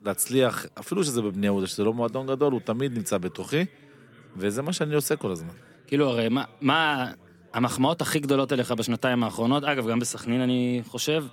להצליח אפילו שזה בבנייהודה שזה לא מועדון גדול הוא תמיד נמצא בתוכי. וזה מה שאני עושה כל הזמן. כאילו הרי מה מה. המחמאות הכי גדולות אליך בשנתיים האחרונות אגב גם בסכנין אני חושב